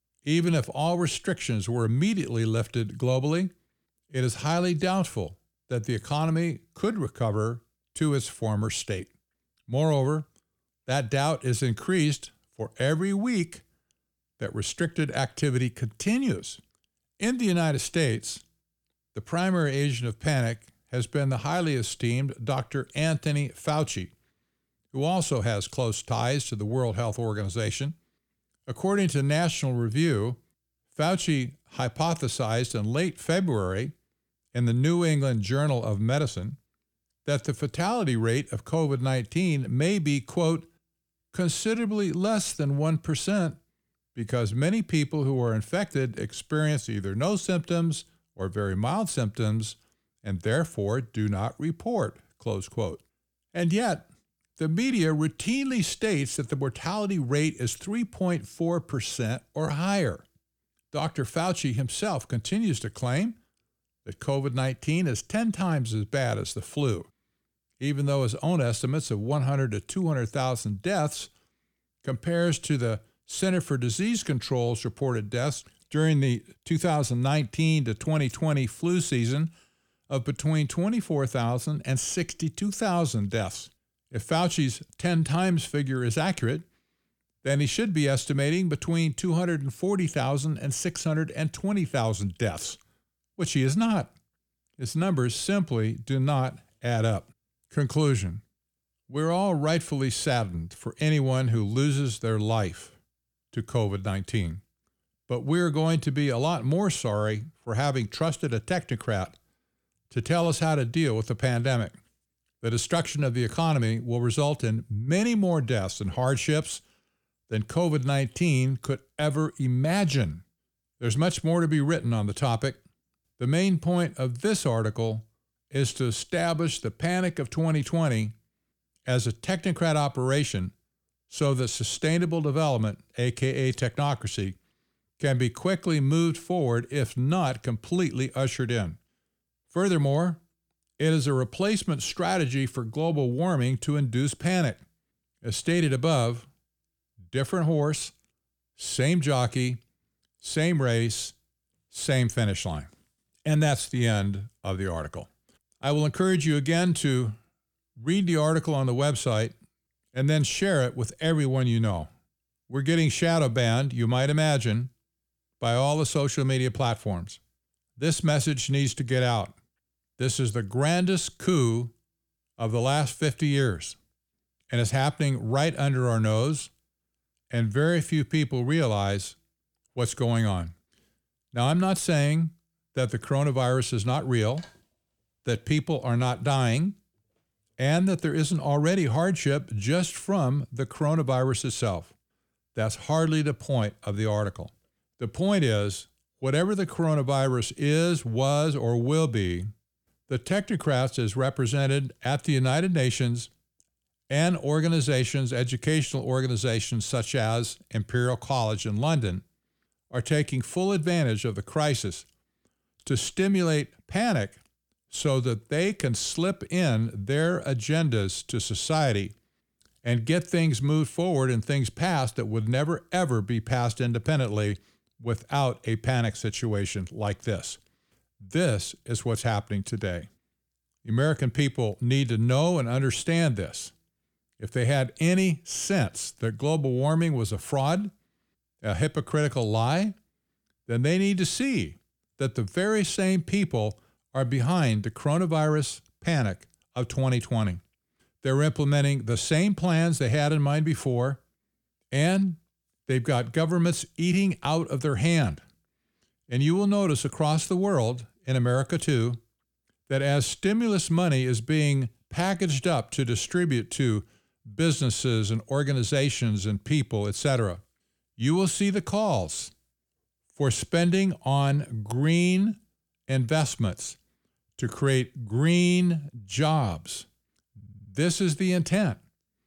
Even if all restrictions were immediately lifted globally, it is highly doubtful that the economy could recover to its former state. Moreover, that doubt is increased for every week that restricted activity continues. In the United States, the primary agent of panic has been the highly esteemed Dr. Anthony Fauci, who also has close ties to the World Health Organization. According to National Review, Fauci hypothesized in late February in the New England Journal of Medicine that the fatality rate of COVID 19 may be, quote, considerably less than 1% because many people who are infected experience either no symptoms or very mild symptoms and therefore do not report close quote and yet the media routinely states that the mortality rate is 3.4% or higher dr fauci himself continues to claim that covid-19 is 10 times as bad as the flu even though his own estimates of 100 to 200,000 deaths compares to the Center for Disease Controls reported deaths during the 2019 to 2020 flu season of between 24,000 and 62,000 deaths. If Fauci's 10 times figure is accurate, then he should be estimating between 240,000 and 620,000 deaths, which he is not. His numbers simply do not add up. Conclusion We're all rightfully saddened for anyone who loses their life. To COVID 19. But we're going to be a lot more sorry for having trusted a technocrat to tell us how to deal with the pandemic. The destruction of the economy will result in many more deaths and hardships than COVID 19 could ever imagine. There's much more to be written on the topic. The main point of this article is to establish the Panic of 2020 as a technocrat operation so that sustainable development aka technocracy can be quickly moved forward if not completely ushered in furthermore it is a replacement strategy for global warming to induce panic. as stated above different horse same jockey same race same finish line and that's the end of the article i will encourage you again to read the article on the website. And then share it with everyone you know. We're getting shadow banned, you might imagine, by all the social media platforms. This message needs to get out. This is the grandest coup of the last 50 years, and it's happening right under our nose, and very few people realize what's going on. Now, I'm not saying that the coronavirus is not real, that people are not dying and that there isn't already hardship just from the coronavirus itself that's hardly the point of the article the point is whatever the coronavirus is was or will be. the technocrats as represented at the united nations and organizations educational organizations such as imperial college in london are taking full advantage of the crisis to stimulate panic so that they can slip in their agendas to society and get things moved forward and things passed that would never ever be passed independently without a panic situation like this this is what's happening today the american people need to know and understand this if they had any sense that global warming was a fraud a hypocritical lie then they need to see that the very same people are behind the coronavirus panic of 2020. They're implementing the same plans they had in mind before, and they've got governments eating out of their hand. And you will notice across the world, in America too, that as stimulus money is being packaged up to distribute to businesses and organizations and people, et cetera, you will see the calls for spending on green investments. To create green jobs. This is the intent